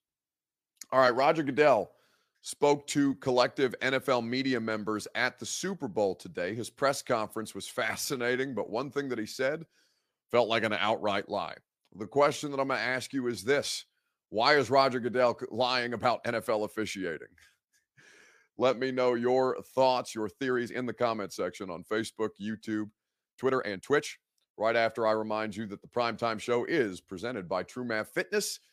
All right, Roger Goodell spoke to collective NFL media members at the Super Bowl today. His press conference was fascinating, but one thing that he said felt like an outright lie. The question that I'm going to ask you is this Why is Roger Goodell lying about NFL officiating? Let me know your thoughts, your theories in the comment section on Facebook, YouTube, Twitter, and Twitch. Right after I remind you that the primetime show is presented by True Math Fitness